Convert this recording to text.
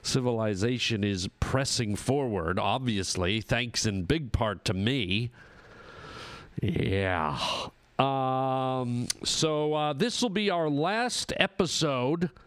Civilization is pressing forward, obviously, thanks in big part to me. Yeah. Um, so uh, this will be our last episode.